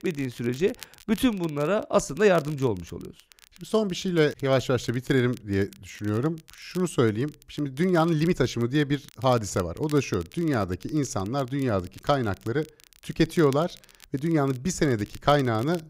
sürece bütün bunlara aslında yardımcı olmuş oluyoruz. Şimdi son bir şeyle yavaş yavaş da bitirelim diye düşünüyorum. Şunu söyleyeyim. Şimdi dünyanın limit aşımı diye bir hadise var. O da şu. Dünyadaki insanlar dünyadaki kaynakları tüketiyorlar. Ve dünyanın bir senedeki kaynağını